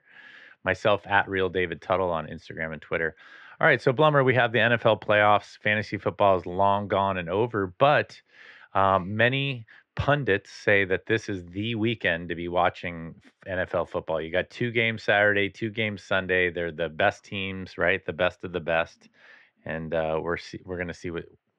myself at Tuttle on Instagram and Twitter. All right, so Blummer, we have the NFL playoffs. Fantasy football is long gone and over, but um, many... Pundits say that this is the weekend to be watching NFL football. You got two games Saturday, two games Sunday. They're the best teams, right? The best of the best. And uh we're see- we're gonna see what